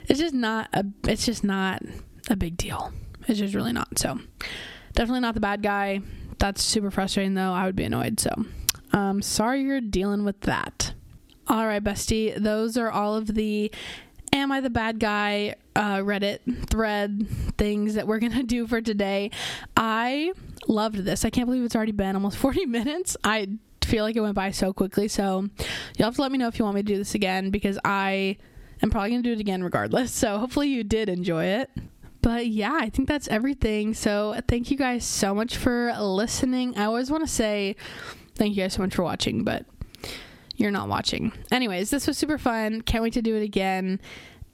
it's just not a—it's just not a big deal. It's just really not so. Definitely not the bad guy. That's super frustrating though. I would be annoyed. So, um, sorry you're dealing with that. All right, bestie. Those are all of the "Am I the Bad Guy" uh, Reddit thread things that we're gonna do for today. I loved this. I can't believe it's already been almost forty minutes. I feel like it went by so quickly. So you have to let me know if you want me to do this again because i am probably going to do it again regardless so hopefully you did enjoy it but yeah i think that's everything so thank you guys so much for listening i always want to say thank you guys so much for watching but you're not watching anyways this was super fun can't wait to do it again